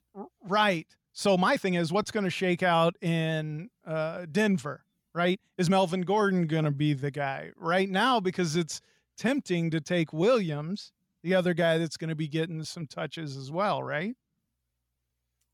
Right. So my thing is what's gonna shake out in uh, Denver, right? Is Melvin Gordon gonna be the guy right now? Because it's tempting to take Williams, the other guy that's gonna be getting some touches as well, right?